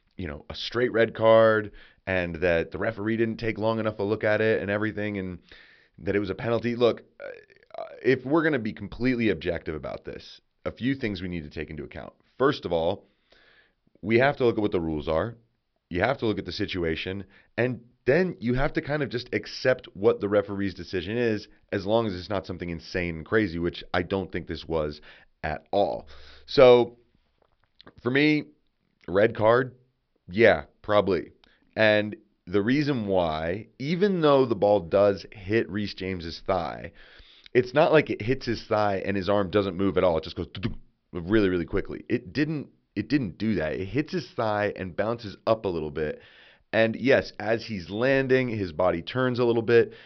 you know a straight red card and that the referee didn't take long enough a look at it and everything and that it was a penalty look if we're going to be completely objective about this a few things we need to take into account first of all we have to look at what the rules are. You have to look at the situation. And then you have to kind of just accept what the referee's decision is, as long as it's not something insane and crazy, which I don't think this was at all. So for me, red card, yeah, probably. And the reason why, even though the ball does hit Reese James's thigh, it's not like it hits his thigh and his arm doesn't move at all. It just goes really, really quickly. It didn't. It didn't do that. It hits his thigh and bounces up a little bit. And yes, as he's landing, his body turns a little bit.